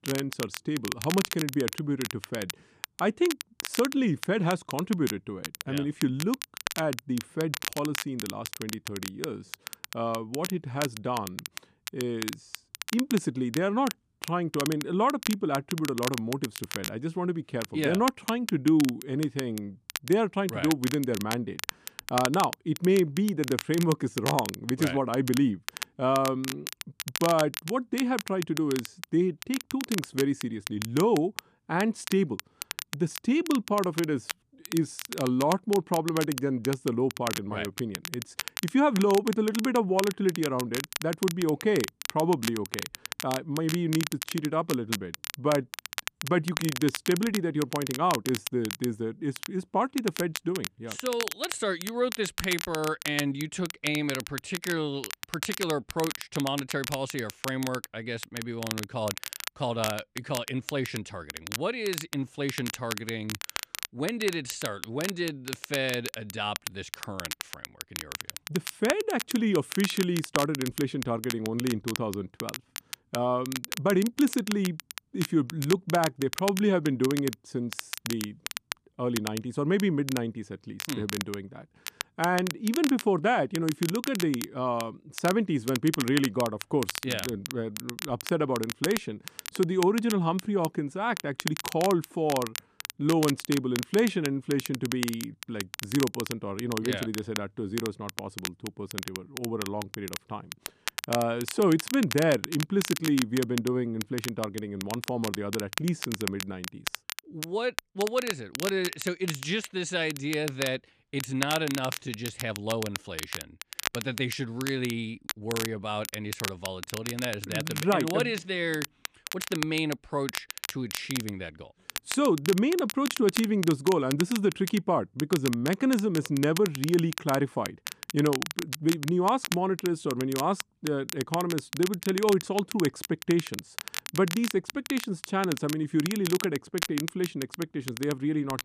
trends are stable? How much can it be attributed to Fed? I think certainly Fed has contributed to it. I yeah. mean, if you look at the Fed policy in the last 20, 30 years, uh, what it has done is implicitly, they are not trying to. I mean, a lot of people attribute a lot of motives to Fed. I just want to be careful. Yeah. They're not trying to do anything. They are trying to do right. within their mandate. Uh, now, it may be that the framework is wrong, which right. is what I believe. Um, but what they have tried to do is they take two things very seriously: low and stable. The stable part of it is is a lot more problematic than just the low part, in my right. opinion. It's if you have low with a little bit of volatility around it, that would be okay, probably okay. Uh, maybe you need to cheat it up a little bit, but. But you keep the stability that you're pointing out is the, is, the is, is partly the Fed's doing. Yeah. So let's start. You wrote this paper and you took aim at a particular particular approach to monetary policy or framework. I guess maybe one would call it called uh call it inflation targeting. What is inflation targeting? When did it start? When did the Fed adopt this current framework? In your view, the Fed actually officially started inflation targeting only in 2012, um, but implicitly if you look back they probably have been doing it since the early 90s or maybe mid 90s at least hmm. they have been doing that and even before that you know if you look at the uh, 70s when people really got of course yeah. uh, were r- upset about inflation so the original humphrey hawkins act actually called for low and stable inflation and inflation to be like 0% or you know eventually yeah. they said that to 0 is not possible 2% over, over a long period of time uh, so it's been there. Implicitly we have been doing inflation targeting in one form or the other, at least since the mid nineties. What well what is it? What is so it's just this idea that it's not enough to just have low inflation, but that they should really worry about any sort of volatility in that? Is that the right. and what is their what's the main approach to achieving that goal? so the main approach to achieving this goal and this is the tricky part because the mechanism is never really clarified you know when you ask monetarists or when you ask the economists they would tell you oh it's all through expectations but these expectations channels i mean if you really look at expect- inflation expectations they have really not